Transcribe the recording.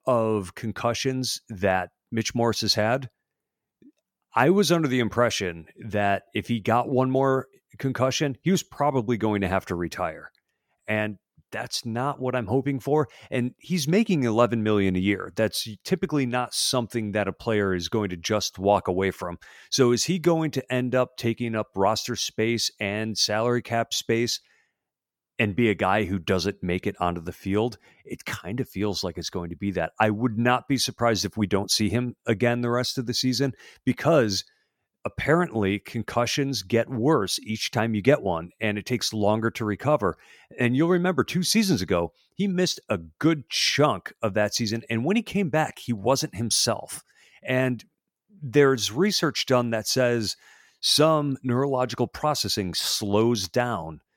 of concussions that mitch morris has had i was under the impression that if he got one more concussion he was probably going to have to retire and that's not what I'm hoping for. And he's making 11 million a year. That's typically not something that a player is going to just walk away from. So, is he going to end up taking up roster space and salary cap space and be a guy who doesn't make it onto the field? It kind of feels like it's going to be that. I would not be surprised if we don't see him again the rest of the season because. Apparently, concussions get worse each time you get one and it takes longer to recover. And you'll remember two seasons ago, he missed a good chunk of that season. And when he came back, he wasn't himself. And there's research done that says some neurological processing slows down